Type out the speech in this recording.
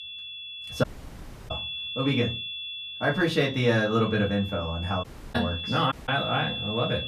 someday. it'll be good. I appreciate the uh, little bit of info on how this all works. No, I I love it.